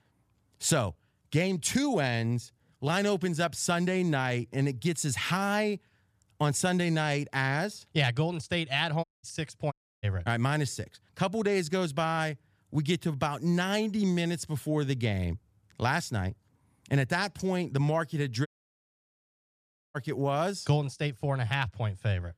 So, game two ends. Line opens up Sunday night and it gets as high on Sunday night as Yeah, Golden State at home, six point favorite. All right, minus six. Couple days goes by. We get to about 90 minutes before the game last night. And at that point, the market had drifted market was Golden State four and a half point favorite.